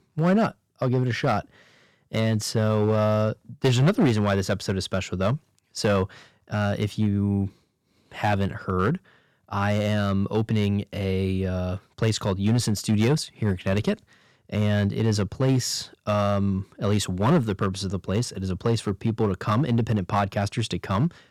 why not? I'll give it a shot. And so uh, there's another reason why this episode is special, though. So uh, if you haven't heard, I am opening a uh, place called Unison Studios here in Connecticut, and it is a place. Um, at least one of the purposes of the place it is a place for people to come, independent podcasters to come.